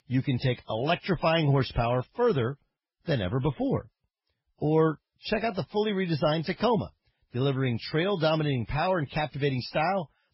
you can take electrifying horsepower further than ever before. Or check out the fully redesigned Tacoma. Delivering trail dominating power and captivating style,